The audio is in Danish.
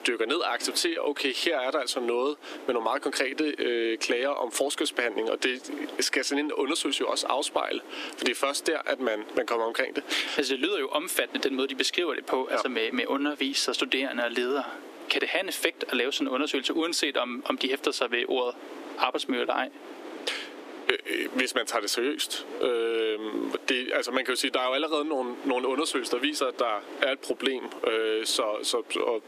dykker ned og accepterer, at okay, her er der altså noget med nogle meget konkrete øh, klager om forskningsbehandling, og det skal sådan en undersøgelse jo også afspejle, for det er først der, at man, man kommer omkring det. Men det lyder jo omfattende, den måde, de beskriver det på, ja. altså med, med underviser, studerende og ledere. Kan det have en effekt at lave sådan en undersøgelse, uanset om, om de hæfter sig ved ordet arbejdsmøder eller ej? hvis man tager det seriøst. Øh, det, altså, man kan jo sige, der er jo allerede nogle, nogle undersøgelser, der viser, at der er et problem. Øh, så, så,